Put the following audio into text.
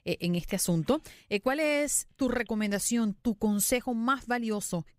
en este asunto. ¿Cuál es tu recomendación, tu consejo más valioso